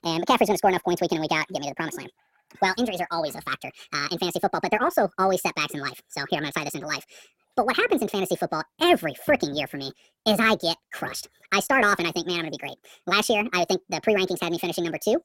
and McCaffrey's going to score enough points week in and week out and get me to the promised land well injuries are always a factor uh, in fantasy football but they're also always setbacks in life so here i'm going to tie this into life but what happens in fantasy football every freaking year for me is i get crushed i start off and i think man i'm going to be great last year i would think the pre-rankings had me finishing number two